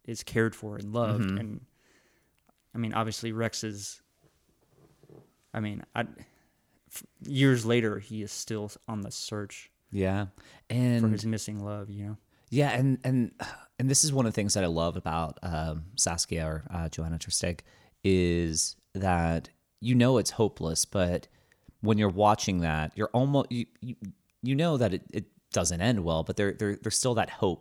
is cared for and loved mm-hmm. and i mean obviously Rex is... I mean, I, years later, he is still on the search. Yeah, and for his missing love, you know. Yeah, and and and this is one of the things that I love about um, Saskia or uh, Joanna tristek is that you know it's hopeless, but when you're watching that, you're almost you you, you know that it, it doesn't end well, but there there there's still that